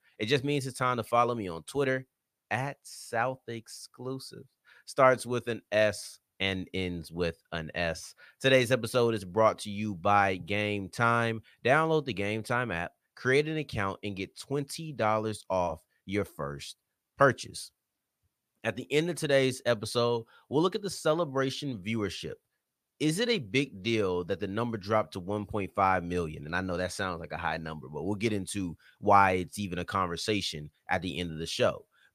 It just means it's time to follow me on Twitter at South Exclusive. Starts with an S and ends with an S. Today's episode is brought to you by Game Time. Download the Game Time app, create an account, and get $20 off your first purchase at the end of today's episode we'll look at the celebration viewership is it a big deal that the number dropped to 1.5 million and i know that sounds like a high number but we'll get into why it's even a conversation at the end of the show